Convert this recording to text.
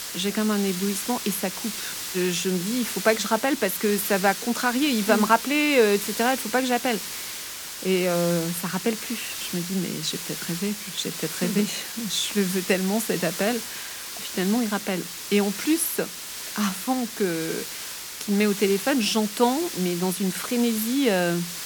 J'ai comme un éblouissement et ça coupe. Je, je me dis, il ne faut pas que je rappelle parce que ça va contrarier, il va mmh. me rappeler, euh, etc. Il ne faut pas que j'appelle. Et euh, ça ne rappelle plus. Je me dis, mais j'ai peut-être rêvé, j'ai peut-être rêvé. Mmh. Je le veux tellement, cet appel. Finalement, il rappelle. Et en plus, avant que, qu'il me mette au téléphone, j'entends, mais dans une frénésie, euh...